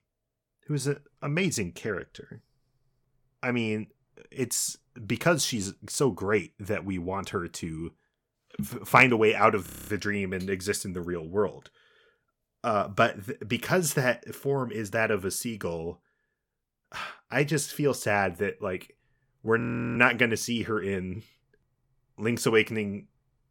who is an amazing character i mean it's because she's so great that we want her to f- find a way out of the dream and exist in the real world uh, but th- because that form is that of a seagull, I just feel sad that, like, we're not going to see her in Link's Awakening